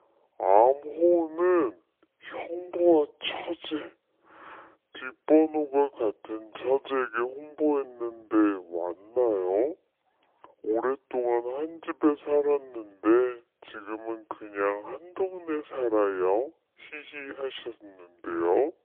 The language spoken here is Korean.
암호는 형부와 처제. 뒷번호가 같은 처제에게 홍보했는데 왔나요? 오랫동안 한 집에 살았는데 지금은 그냥 한 동네 살아요. 히히 하셨는데요.